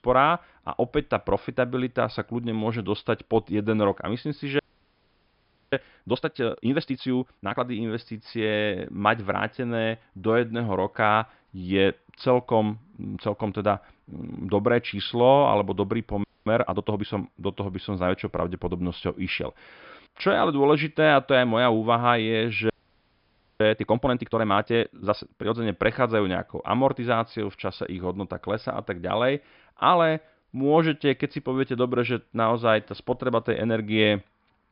a opäť tá profitabilita sa kľudne môže dostať pod jeden rok. A myslím si, že dostať investíciu, náklady investície, mať vrátené do jedného roka je celkom, celkom teda dobré číslo alebo dobrý pomer a do toho by som, do toho by som s najväčšou pravdepodobnosťou išiel. Čo je ale dôležité, a to je aj moja úvaha, je, že tie komponenty, ktoré máte, zase prirodzene prechádzajú nejakou amortizáciou, v čase ich hodnota klesá a tak ďalej, ale môžete, keď si poviete dobre, že naozaj tá spotreba tej energie